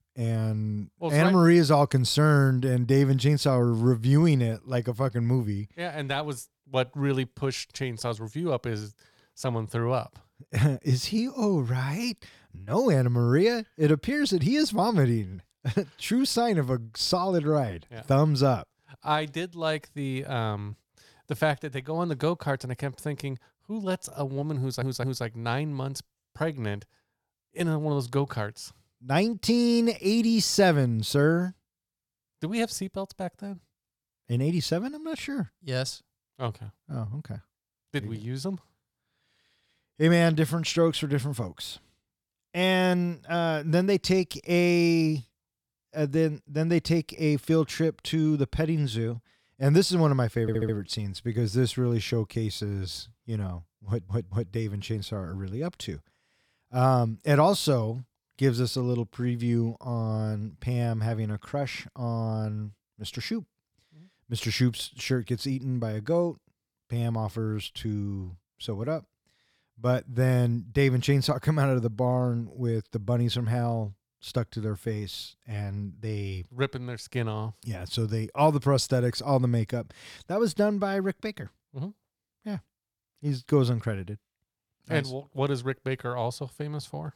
And well, Anna right. Maria is all concerned, and Dave and Chainsaw are reviewing it like a fucking movie. Yeah, and that was what really pushed Chainsaw's review up—is someone threw up. is he all right? No, Anna Maria. It appears that he is vomiting. True sign of a solid ride. Right. Yeah. Thumbs up. I did like the um, the fact that they go on the go karts, and I kept thinking, who lets a woman who's like nine months pregnant in a, one of those go karts? 1987, sir. Do we have seatbelts back then? In 87, I'm not sure. Yes. Okay. Oh, okay. Did 80. we use them? Hey, man, different strokes for different folks. And uh, then they take a uh, then then they take a field trip to the petting zoo. And this is one of my favorite scenes because this really showcases, you know, what Dave and Chainsaw are really up to. Um, and also. Gives us a little preview on Pam having a crush on Mr. Shoop. Mm-hmm. Mr. Shoop's shirt gets eaten by a goat. Pam offers to sew it up. But then Dave and Chainsaw come out of the barn with the bunnies from hell stuck to their face. And they... Ripping their skin off. Yeah. So they all the prosthetics, all the makeup. That was done by Rick Baker. Mm-hmm. Yeah. He goes uncredited. Nice. And what is Rick Baker also famous for?